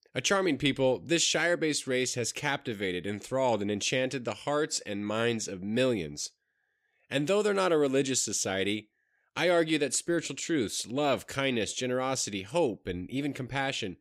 a charming people this shire based race has captivated enthralled and enchanted the hearts and minds of millions and though they're not a religious society i argue that spiritual truths love kindness generosity hope and even compassion